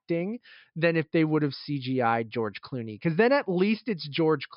than if they would have CGI George Clooney. Because then at least it's George